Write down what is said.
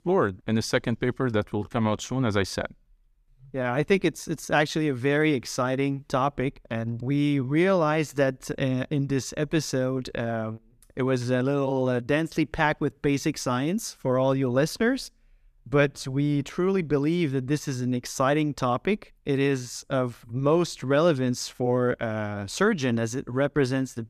in the second paper that will come out soon as i said yeah, I think it's it's actually a very exciting topic. And we realized that uh, in this episode, uh, it was a little uh, densely packed with basic science for all you listeners. But we truly believe that this is an exciting topic. It is of most relevance for a surgeon as it represents the